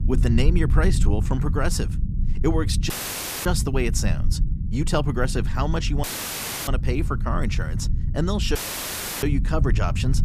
with the Name Your Price tool from Progressive. It works just the way it sounds. You tell Progressive how much you want to pay for car insurance, and they'll show you coverage options